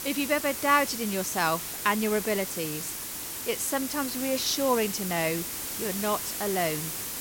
If you've ever doubted in yourself and your abilities, it's sometimes reassuring to know you're not alone.